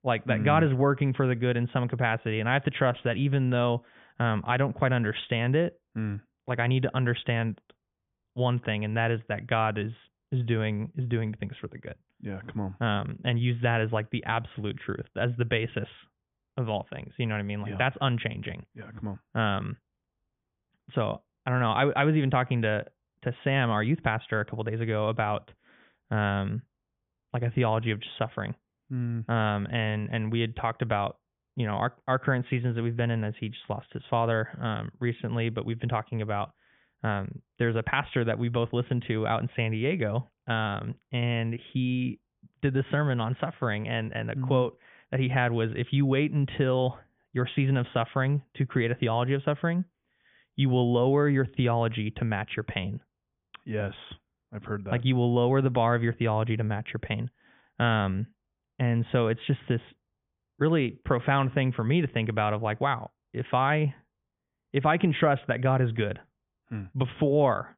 like that mm. God is working for the good in some capacity, and I have to trust that even though um, I don't quite understand it, mm. like I need to understand one thing, and that is that God is is doing is doing things for the good. Yeah, come on, um, and use that as like the absolute truth as the basis of all things. You know what I mean? Like yeah. that's unchanging. Yeah, come on. Um, so I don't know. I, I was even talking to to Sam, our youth pastor, a couple of days ago about um, like a theology of just suffering, mm. um, and and we had talked about you know our our current seasons that we've been in as he just lost his father um, recently, but we've been talking about um, there's a pastor that we both listened to out in San Diego um and he did the sermon on suffering and and the mm-hmm. quote that he had was if you wait until your season of suffering to create a theology of suffering you will lower your theology to match your pain yes i've heard that like you will lower the bar of your theology to match your pain um and so it's just this really profound thing for me to think about of like wow if i if i can trust that god is good hmm. before